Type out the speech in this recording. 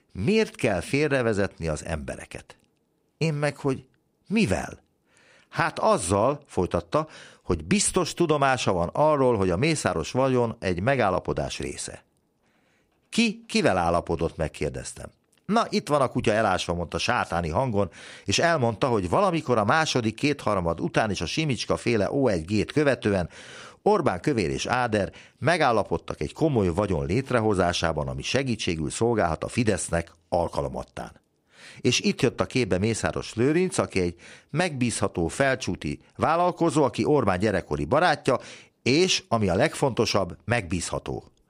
miért kell félrevezetni az embereket. Én meg, hogy mivel? Hát azzal folytatta, hogy biztos tudomása van arról, hogy a Mészáros vagyon egy megállapodás része. Ki, kivel állapodott, megkérdeztem. Na, itt van a kutya elásva, mondta sátáni hangon, és elmondta, hogy valamikor a második kétharmad után is a Simicska féle o 1 g követően, Orbán Kövér és Áder megállapodtak egy komoly vagyon létrehozásában, ami segítségül szolgálhat a Fidesznek alkalomattán. És itt jött a képbe Mészáros Lőrinc, aki egy megbízható felcsúti vállalkozó, aki Orbán gyerekori barátja, és, ami a legfontosabb, megbízható.